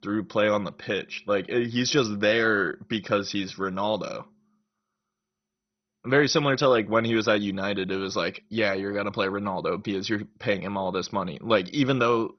through play on the pitch like he's just there because he's ronaldo very similar to like when he was at United, it was like, yeah, you're going to play Ronaldo because you're paying him all this money. Like, even though